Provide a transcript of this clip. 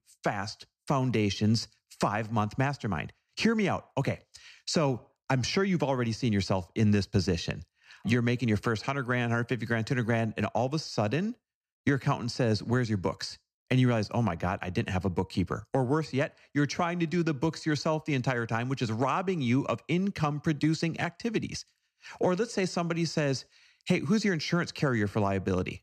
Fast Foundations five month mastermind. Hear me out. Okay. So I'm sure you've already seen yourself in this position. You're making your first 100 grand, 150 grand, 200 grand. And all of a sudden, your accountant says, Where's your books? And you realize, Oh my God, I didn't have a bookkeeper. Or worse yet, you're trying to do the books yourself the entire time, which is robbing you of income producing activities. Or let's say somebody says, Hey, who's your insurance carrier for liability?